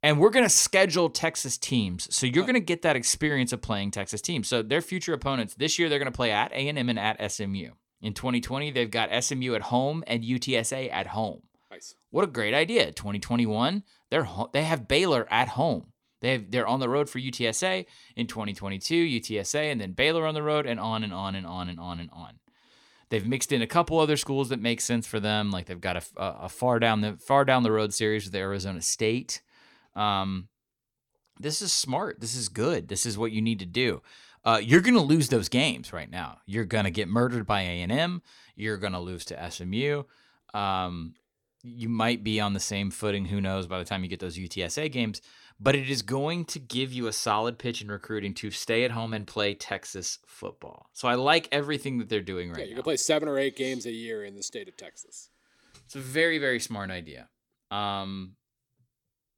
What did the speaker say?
And we're gonna schedule Texas teams, so you're gonna get that experience of playing Texas teams. So their future opponents this year they're gonna play at A and at SMU. In 2020 they've got SMU at home and UTSA at home. Nice. What a great idea. 2021 they they have Baylor at home. They are on the road for UTSA in 2022 UTSA and then Baylor on the road and on and on and on and on and on. They've mixed in a couple other schools that make sense for them. Like they've got a, a far down the far down the road series with the Arizona State. Um, this is smart. This is good. This is what you need to do. Uh, you're gonna lose those games right now. You're gonna get murdered by AM. You're gonna lose to SMU. Um, you might be on the same footing, who knows, by the time you get those UTSA games. But it is going to give you a solid pitch in recruiting to stay at home and play Texas football. So I like everything that they're doing right now. Yeah, you can now. play seven or eight games a year in the state of Texas. It's a very, very smart idea. Um,